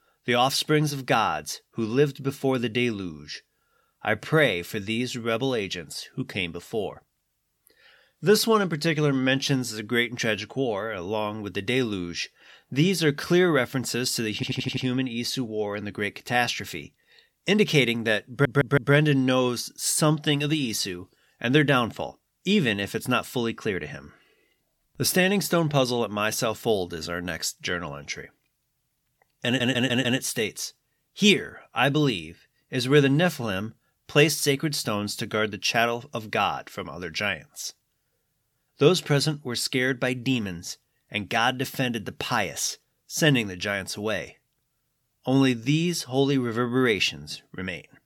the offsprings of gods who lived before the deluge. I pray for these rebel agents who came before. This one in particular mentions the great and tragic war along with the deluge. These are clear references to the human Isu war and the Great Catastrophe, indicating that Brendan knows something of the Isu and their downfall. Even if it's not fully clear to him. The Standing Stone Puzzle at My South Fold is our next journal entry. And it states Here, I believe, is where the Nephilim placed sacred stones to guard the chattel of God from other giants. Those present were scared by demons, and God defended the pious, sending the giants away. Only these holy reverberations remain.